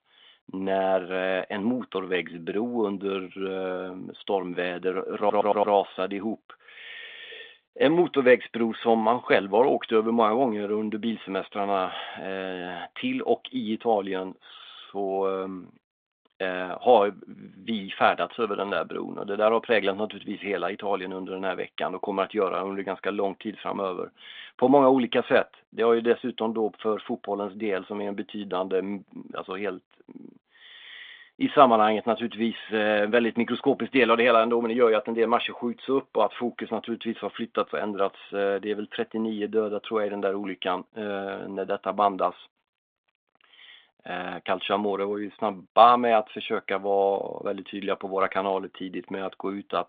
när en motorvägsbro under stormväder rasade ihop en motorvägsbro som man själv har åkt över många gånger under bilsemestrarna till och i Italien så har vi färdats över den där bron och det där har präglat naturligtvis hela Italien under den här veckan och kommer att göra under ganska lång tid framöver på många olika sätt. Det har ju dessutom då för fotbollens del som är en betydande, alltså helt i sammanhanget naturligtvis, väldigt mikroskopisk del av det hela ändå, men det gör ju att en del matcher skjuts upp och att fokus naturligtvis har flyttats och ändrats. Det är väl 39 döda tror jag i den där olyckan när detta bandas. Eh, Amore var ju snabba med att försöka vara väldigt tydliga på våra kanaler tidigt med att gå ut